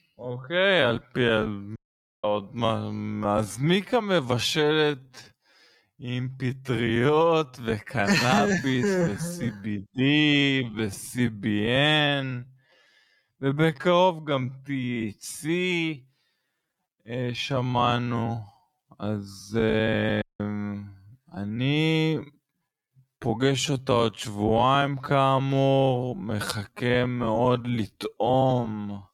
אוקיי על פי על עוד אז מיקה מבשלת עם פטריות וקנאביס ו-CBD ו-CBN... ובקרוב גם PHC eh, שמענו, אז eh, אני פוגש אותה עוד שבועיים כאמור, מחכה מאוד לטעום